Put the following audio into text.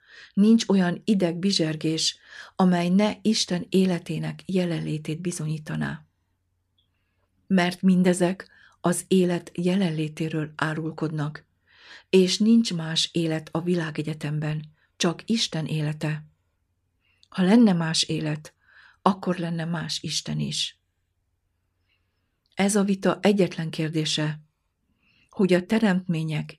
nincs olyan idegbizsergés, amely ne Isten életének jelenlétét bizonyítaná. Mert mindezek az élet jelenlétéről árulkodnak és nincs más élet a világegyetemben, csak Isten élete. Ha lenne más élet, akkor lenne más Isten is. Ez a vita egyetlen kérdése, hogy a teremtmények